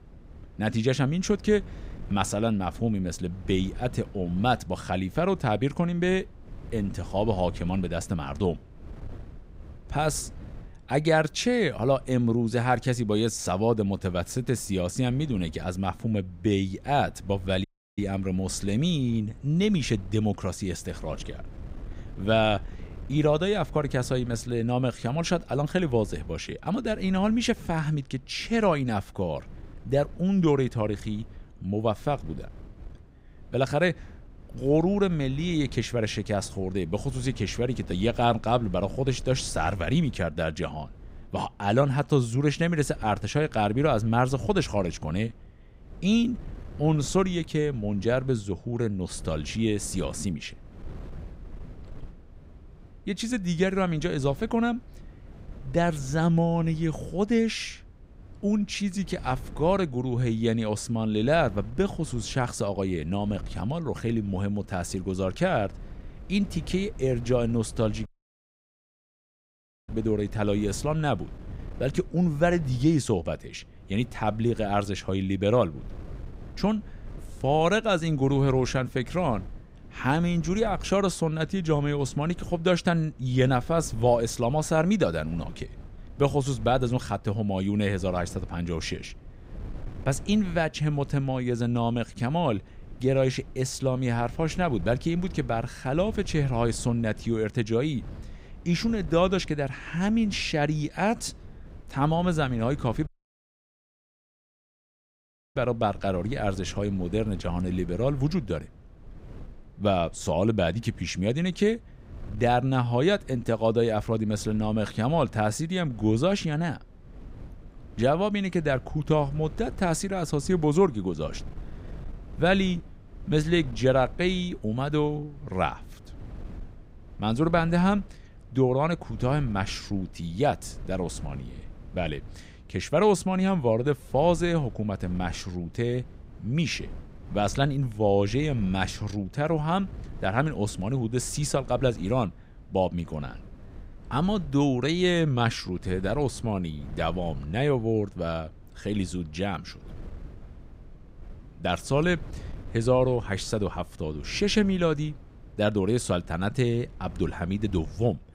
نتیجهش هم این شد که مثلا مفهومی مثل بیعت امت با خلیفه رو تعبیر کنیم به انتخاب حاکمان به دست مردم پس اگر چه حالا امروز هر کسی با یه سواد متوسط سیاسی هم میدونه که از مفهوم بیعت با ولی امر مسلمین نمیشه دموکراسی استخراج کرد و ایرادای افکار کسایی مثل نام خیامال شد الان خیلی واضح باشه اما در این حال میشه فهمید که چرا این افکار در اون دوره تاریخی موفق بودن بالاخره غرور ملی یک کشور شکست خورده به خصوص کشوری که تا یه قرن قبل برای خودش داشت سروری میکرد در جهان و الان حتی زورش نمیرسه ارتش های غربی رو از مرز خودش خارج کنه این عنصریه که منجر به ظهور نستالژی سیاسی میشه یه چیز دیگری رو هم اینجا اضافه کنم در زمانه خودش اون چیزی که افکار گروه یعنی عثمان لیلر و به خصوص شخص آقای نامق کمال رو خیلی مهم و تأثیرگذار گذار کرد این تیکه ارجاع نوستالژیک به دوره طلایی اسلام نبود بلکه اون ور دیگه ای صحبتش یعنی تبلیغ ارزش های لیبرال بود چون فارق از این گروه روشن فکران همینجوری اقشار سنتی جامعه عثمانی که خب داشتن یه نفس وا اسلاما سر میدادن اونا که به خصوص بعد از اون خط همایون 1856 پس این وجه متمایز نامق کمال گرایش اسلامی حرفاش نبود بلکه این بود که برخلاف چهره های سنتی و ارتجایی ایشون ادعا داشت که در همین شریعت تمام های کافی برای برقراری ارزش های مدرن جهان لیبرال وجود داره و سوال بعدی که پیش میاد اینه که در نهایت انتقادهای افرادی مثل نامق کمال تأثیری هم گذاشت یا نه جواب اینه که در کوتاه مدت تاثیر اساسی بزرگی گذاشت ولی مثل یک جرقه ای اومد و رفت منظور بنده هم دوران کوتاه مشروطیت در عثمانیه بله کشور عثمانی هم وارد فاز حکومت مشروطه میشه و اصلا این واژه مشروطه رو هم در همین عثمانی حدود سی سال قبل از ایران باب میکنن اما دوره مشروطه در عثمانی دوام نیاورد و خیلی زود جمع شد در سال 1876 میلادی در دوره سلطنت عبدالحمید دوم